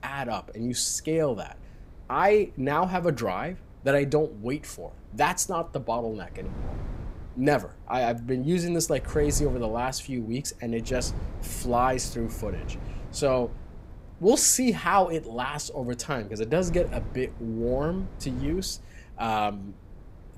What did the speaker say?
add up and you scale that. I now have a drive that I don't wait for. That's not the bottleneck anymore. Never. I, I've been using this like crazy over the last few weeks and it just flies through footage. So, We'll see how it lasts over time because it does get a bit warm to use. Um,